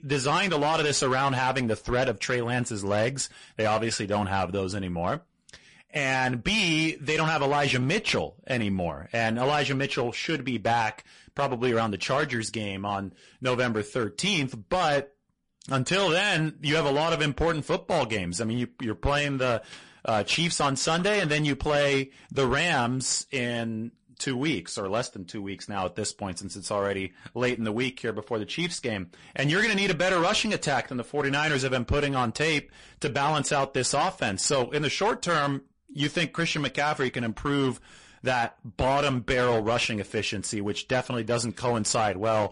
designed a lot of this around having the threat of Trey Lance's legs. They obviously don't have those anymore. And B, they don't have Elijah Mitchell anymore. And Elijah Mitchell should be back probably around the Chargers game on November 13th. But until then, you have a lot of important football games. I mean, you, you're playing the uh, Chiefs on Sunday, and then you play the Rams in. Two weeks or less than two weeks now at this point, since it's already late in the week here before the Chiefs game. And you're going to need a better rushing attack than the 49ers have been putting on tape to balance out this offense. So, in the short term, you think Christian McCaffrey can improve that bottom barrel rushing efficiency, which definitely doesn't coincide well